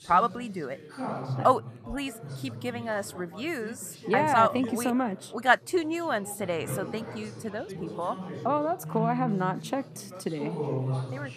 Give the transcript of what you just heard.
probably do it. Oh, please keep giving us reviews. Yes, yeah, thank we, you so much. We got two new ones today, so thank you to those people. Oh, that's cool. I have not checked today. They were